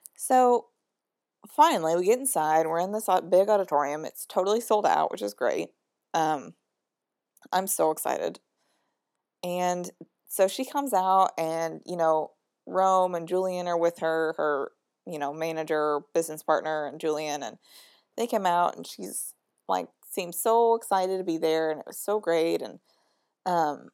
so finally we get inside we're in this big auditorium it's totally sold out which is great um i'm so excited and so she comes out and you know Rome and Julian are with her her you know manager business partner and Julian and they came out and she's like seemed so excited to be there and it was so great and um